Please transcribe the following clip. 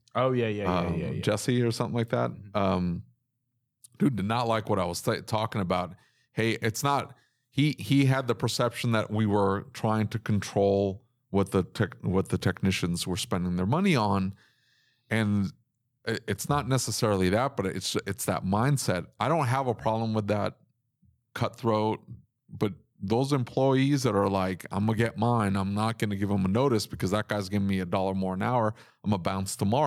Oh yeah, yeah, yeah, um, yeah, yeah, yeah. Jesse or something like that. Mm-hmm. Um, Dude did not like what I was t- talking about. Hey, it's not, he He had the perception that we were trying to control what the tech, what the technicians were spending their money on. And it's not necessarily that, but it's it's that mindset. I don't have a problem with that cutthroat, but those employees that are like, I'm going to get mine, I'm not going to give them a notice because that guy's giving me a dollar more an hour, I'm going to bounce